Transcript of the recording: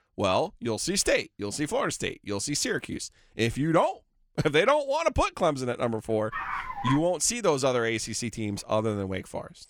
well you'll see state you'll see florida state you'll see syracuse if you don't if they don't want to put clemson at number four you won't see those other acc teams other than wake forest